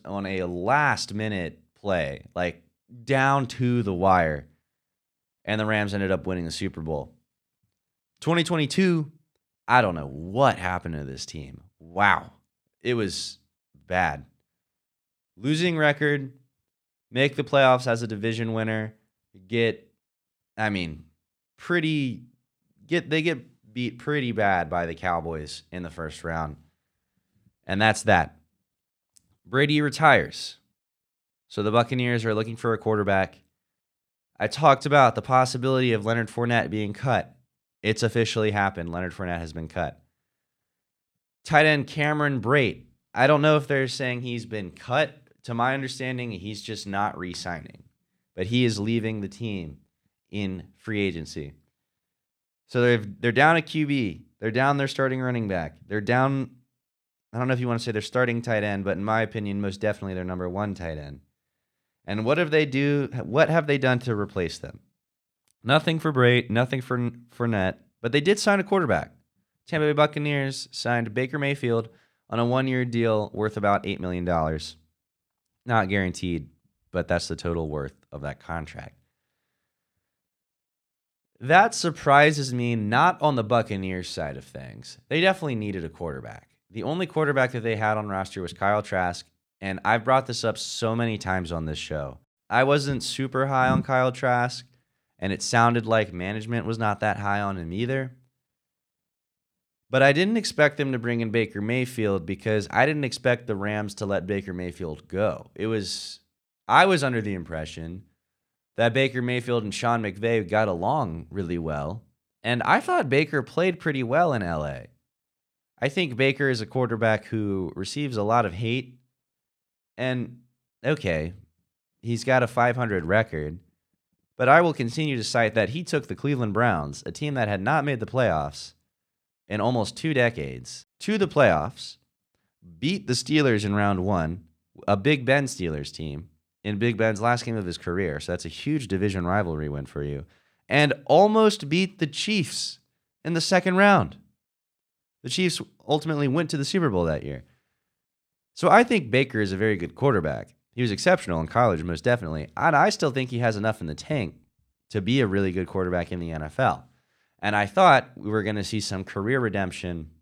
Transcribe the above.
on a last minute play, like down to the wire. And the Rams ended up winning the Super Bowl. 2022, I don't know what happened to this team. Wow. It was bad. Losing record, make the playoffs as a division winner, get, I mean, pretty, get, they get beat pretty bad by the Cowboys in the first round. And that's that. Brady retires. So the Buccaneers are looking for a quarterback. I talked about the possibility of Leonard Fournette being cut. It's officially happened. Leonard Fournette has been cut. Tight end Cameron Brate. I don't know if they're saying he's been cut. To my understanding, he's just not re-signing, but he is leaving the team in free agency. So they they're down a QB. They're down their starting running back. They're down I don't know if you want to say they're starting tight end, but in my opinion, most definitely their number one tight end. And what have they do? What have they done to replace them? Nothing for Bray, nothing for for Nett, but they did sign a quarterback. Tampa Bay Buccaneers signed Baker Mayfield on a one year deal worth about eight million dollars, not guaranteed, but that's the total worth of that contract. That surprises me. Not on the Buccaneers side of things. They definitely needed a quarterback. The only quarterback that they had on roster was Kyle Trask and I've brought this up so many times on this show. I wasn't super high on Kyle Trask and it sounded like management was not that high on him either. But I didn't expect them to bring in Baker Mayfield because I didn't expect the Rams to let Baker Mayfield go. It was I was under the impression that Baker Mayfield and Sean McVay got along really well and I thought Baker played pretty well in LA. I think Baker is a quarterback who receives a lot of hate. And okay, he's got a 500 record. But I will continue to cite that he took the Cleveland Browns, a team that had not made the playoffs in almost two decades, to the playoffs, beat the Steelers in round one, a Big Ben Steelers team in Big Ben's last game of his career. So that's a huge division rivalry win for you, and almost beat the Chiefs in the second round. The Chiefs ultimately went to the Super Bowl that year. So I think Baker is a very good quarterback. He was exceptional in college, most definitely. And I still think he has enough in the tank to be a really good quarterback in the NFL. And I thought we were going to see some career redemption